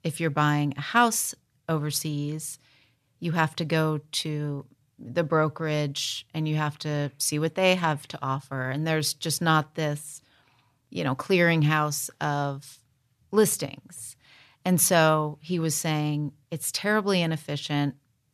if you're buying a house overseas, you have to go to. The brokerage, and you have to see what they have to offer. And there's just not this, you know, clearinghouse of listings. And so he was saying it's terribly inefficient,